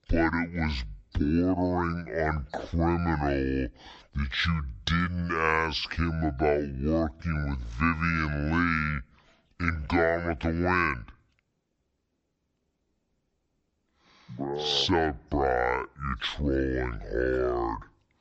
But it was bordering on criminal that you didn't ask him about working with Vivian Lee in Gone with the Wind. Bruh. Suck, bro! You're trolling hard.